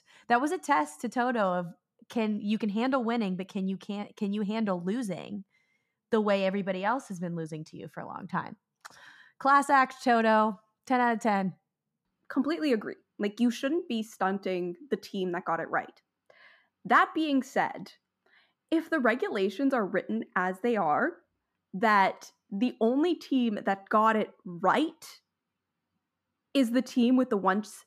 That was a test to Toto of can you can handle winning but can you can't, can you handle losing the way everybody else has been losing to you for a long time. Class act Toto. 10 out of 10. Completely agree. Like, you shouldn't be stunting the team that got it right. That being said, if the regulations are written as they are, that the only team that got it right is the team with the once